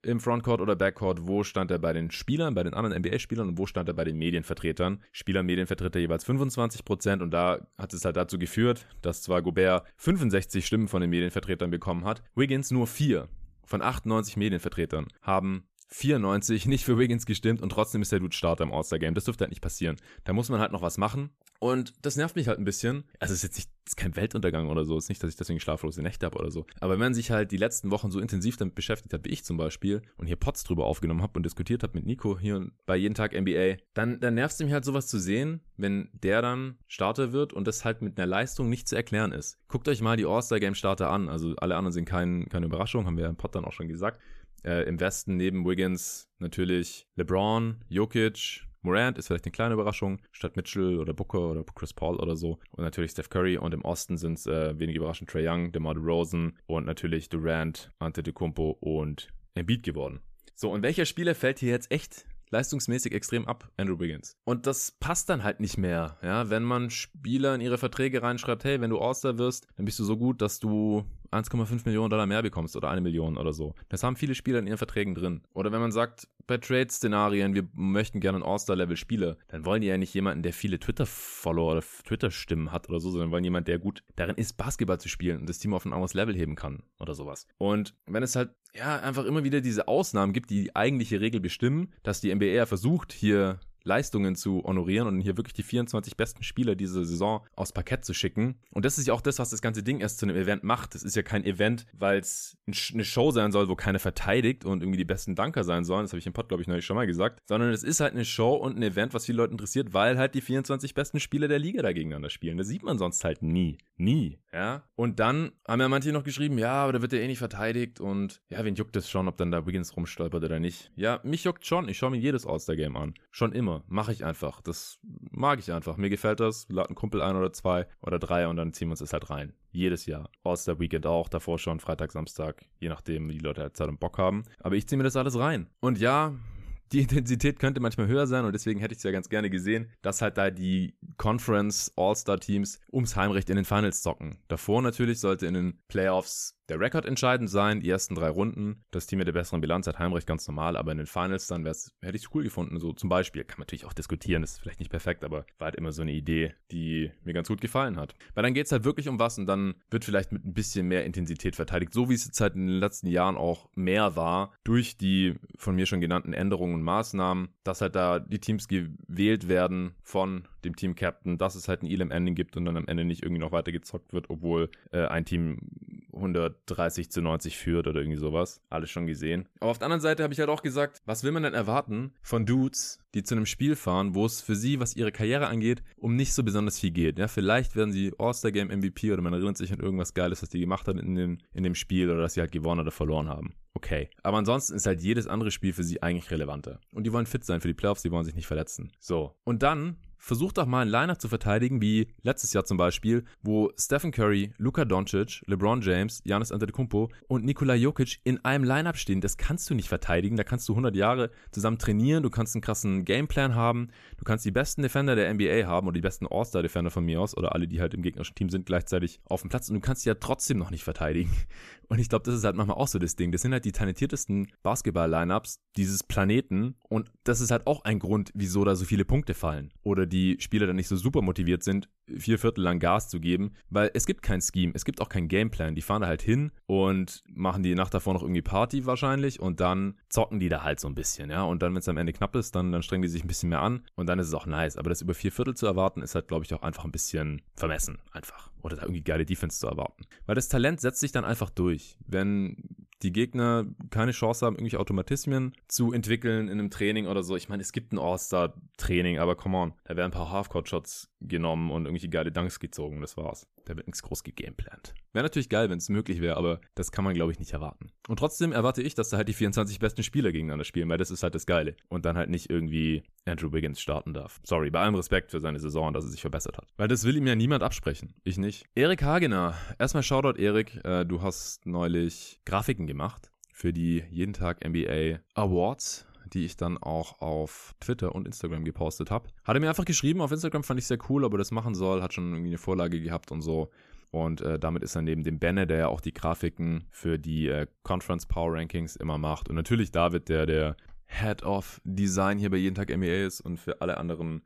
Im Frontcourt oder Backcourt, wo stand er bei den Spielern, bei den anderen NBA-Spielern und wo stand er bei den Medienvertretern? Spieler-Medienvertreter jeweils 25% und da hat es halt dazu geführt, dass zwar Gobert 65 Stimmen von den Medienvertretern bekommen hat, Wiggins nur vier von 98 Medienvertretern haben. 94, nicht für Wiggins gestimmt und trotzdem ist der Dude Starter im All Star Game. Das dürfte halt nicht passieren. Da muss man halt noch was machen. Und das nervt mich halt ein bisschen. Also es ist jetzt nicht, es ist kein Weltuntergang oder so. Es ist nicht, dass ich deswegen schlaflose Nächte habe oder so. Aber wenn man sich halt die letzten Wochen so intensiv damit beschäftigt hat, wie ich zum Beispiel, und hier Pots drüber aufgenommen habe und diskutiert habe mit Nico hier bei jeden Tag NBA, dann, dann nervt es mich halt sowas zu sehen, wenn der dann Starter wird und das halt mit einer Leistung nicht zu erklären ist. Guckt euch mal die All Star Game Starter an. Also alle anderen sind kein, keine Überraschung, haben wir ja im Pot dann auch schon gesagt. Äh, im Westen neben Wiggins natürlich LeBron, Jokic, Morant ist vielleicht eine kleine Überraschung statt Mitchell oder Booker oder Chris Paul oder so und natürlich Steph Curry und im Osten sind es äh, wenig überraschend Trae Young, DeMar DeRozan und natürlich Durant de Adebayo und Embiid geworden. So und welcher Spieler fällt hier jetzt echt leistungsmäßig extrem ab? Andrew Wiggins und das passt dann halt nicht mehr, ja, wenn man Spieler in ihre Verträge reinschreibt, hey, wenn du All-Star wirst, dann bist du so gut, dass du 1,5 Millionen Dollar mehr bekommst oder eine Million oder so. Das haben viele Spieler in ihren Verträgen drin. Oder wenn man sagt bei Trade-Szenarien, wir möchten gerne ein All-Star-Level-Spieler, dann wollen die ja nicht jemanden, der viele Twitter-Follower oder Twitter-Stimmen hat oder so, sondern wollen jemanden, der gut darin ist, Basketball zu spielen und das Team auf ein anderes Level heben kann oder sowas. Und wenn es halt ja einfach immer wieder diese Ausnahmen gibt, die die eigentliche Regel bestimmen, dass die NBA versucht hier Leistungen zu honorieren und hier wirklich die 24 besten Spieler dieser Saison aus Parkett zu schicken. Und das ist ja auch das, was das ganze Ding erst zu einem Event macht. Das ist ja kein Event, weil es eine Show sein soll, wo keiner verteidigt und irgendwie die besten Danker sein sollen. Das habe ich im Pod, glaube ich, neulich schon mal gesagt. Sondern es ist halt eine Show und ein Event, was viele Leute interessiert, weil halt die 24 besten Spieler der Liga da gegeneinander spielen. Das sieht man sonst halt nie. Nie. Ja? Und dann haben ja manche noch geschrieben, ja, aber da wird ja eh nicht verteidigt und ja, wen juckt es schon, ob dann da Wiggins rumstolpert oder nicht? Ja, mich juckt schon. Ich schaue mir jedes all game an. Schon immer. Mache ich einfach. Das mag ich einfach. Mir gefällt das. laden Kumpel ein oder zwei oder drei und dann ziehen wir uns das halt rein. Jedes Jahr. All-Star Weekend auch. Davor schon Freitag, Samstag. Je nachdem, wie die Leute halt Zeit und Bock haben. Aber ich ziehe mir das alles rein. Und ja, die Intensität könnte manchmal höher sein und deswegen hätte ich es ja ganz gerne gesehen, dass halt da die Conference All-Star Teams ums Heimrecht in den Finals zocken. Davor natürlich sollte in den Playoffs der Rekord entscheidend sein, die ersten drei Runden. Das Team mit der besseren Bilanz hat Heimrecht ganz normal, aber in den Finals dann wäre es, hätte ich es cool gefunden. So zum Beispiel kann man natürlich auch diskutieren, das ist vielleicht nicht perfekt, aber war halt immer so eine Idee, die mir ganz gut gefallen hat. Weil dann geht es halt wirklich um was und dann wird vielleicht mit ein bisschen mehr Intensität verteidigt, so wie es jetzt halt in den letzten Jahren auch mehr war durch die von mir schon genannten Änderungen und Maßnahmen, dass halt da die Teams gewählt werden von dem Team Captain, dass es halt ein Elim Ending gibt und dann am Ende nicht irgendwie noch weiter gezockt wird, obwohl äh, ein Team 100 30 zu 90 führt oder irgendwie sowas. Alles schon gesehen. Aber auf der anderen Seite habe ich halt auch gesagt, was will man denn erwarten von Dudes, die zu einem Spiel fahren, wo es für sie, was ihre Karriere angeht, um nicht so besonders viel geht. Ja, vielleicht werden sie All-Star-Game-MVP oder man erinnert sich an irgendwas Geiles, was die gemacht haben in dem, in dem Spiel oder dass sie halt gewonnen oder verloren haben. Okay. Aber ansonsten ist halt jedes andere Spiel für sie eigentlich relevanter. Und die wollen fit sein für die Playoffs, die wollen sich nicht verletzen. So. Und dann. Versuch doch mal ein Lineup zu verteidigen, wie letztes Jahr zum Beispiel, wo Stephen Curry, Luca Doncic, LeBron James, Janis Antetokounmpo und Nikola Jokic in einem Lineup stehen. Das kannst du nicht verteidigen. Da kannst du 100 Jahre zusammen trainieren. Du kannst einen krassen Gameplan haben. Du kannst die besten Defender der NBA haben und die besten All-Star-Defender von mir aus oder alle, die halt im gegnerischen Team sind, gleichzeitig auf dem Platz. Und du kannst sie ja trotzdem noch nicht verteidigen. Und ich glaube, das ist halt manchmal auch so das Ding. Das sind halt die talentiertesten Basketball-Lineups dieses Planeten und das ist halt auch ein Grund wieso da so viele Punkte fallen oder die Spieler dann nicht so super motiviert sind Vier Viertel lang Gas zu geben, weil es gibt kein Scheme, es gibt auch kein Gameplan. Die fahren da halt hin und machen die Nacht davor noch irgendwie Party wahrscheinlich und dann zocken die da halt so ein bisschen, ja. Und dann, wenn es am Ende knapp ist, dann, dann strengen die sich ein bisschen mehr an und dann ist es auch nice. Aber das über vier Viertel zu erwarten, ist halt, glaube ich, auch einfach ein bisschen vermessen, einfach. Oder da irgendwie geile Defense zu erwarten. Weil das Talent setzt sich dann einfach durch. Wenn die Gegner keine Chance haben, irgendwie Automatismen zu entwickeln in einem Training oder so, ich meine, es gibt ein All-Star-Training, aber come on, da wären ein paar Halfcore-Shots genommen und irgendwelche geile Dunks gezogen. Das war's. Der da wird ins groß ge- plant Wäre natürlich geil, wenn es möglich wäre, aber das kann man glaube ich nicht erwarten. Und trotzdem erwarte ich, dass da halt die 24 besten Spieler gegeneinander spielen, weil das ist halt das Geile. Und dann halt nicht irgendwie Andrew Wiggins starten darf. Sorry, bei allem Respekt für seine Saison, dass er sich verbessert hat. Weil das will ihm ja niemand absprechen. Ich nicht. Erik Hagener. Erstmal dort Erik. Du hast neulich Grafiken gemacht für die Jeden Tag NBA Awards. Die ich dann auch auf Twitter und Instagram gepostet habe. Hat er mir einfach geschrieben. Auf Instagram fand ich sehr cool, ob er das machen soll. Hat schon irgendwie eine Vorlage gehabt und so. Und äh, damit ist er neben dem Benne, der ja auch die Grafiken für die äh, Conference Power Rankings immer macht. Und natürlich David, der der Head of Design hier bei Jeden Tag MEA ist und für alle anderen